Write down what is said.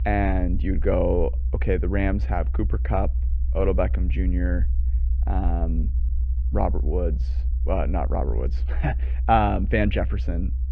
And you'd go, okay, the Rams have Cooper Cup, Otto Beckham Jr., um, Robert Woods, well, not Robert Woods, um, Van Jefferson,